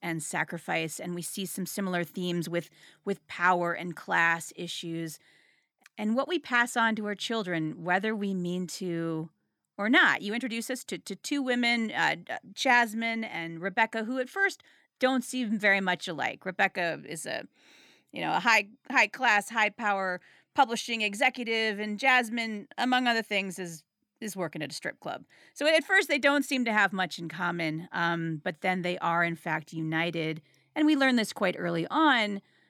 and sacrifice, and we see some similar themes with with power and class issues, and what we pass on to our children, whether we mean to or not. You introduce us to to two women, uh, Jasmine and Rebecca, who at first don't seem very much alike. Rebecca is a, you know, a high high class, high power. Publishing executive and Jasmine, among other things, is is working at a strip club. So at first they don't seem to have much in common, um, but then they are in fact united, and we learn this quite early on